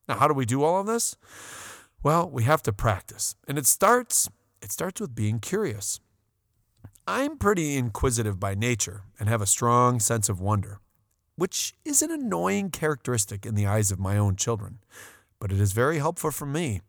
Now, how do we do all of this? Well, we have to practice. And it starts it starts with being curious. I'm pretty inquisitive by nature and have a strong sense of wonder. Which is an annoying characteristic in the eyes of my own children, but it is very helpful for me